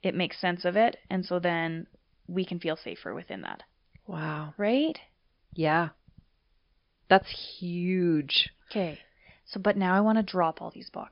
it makes sense of it. And so then we can feel safer within that. Wow. Right? Yeah. That's huge. Okay. So, but now I want to drop all these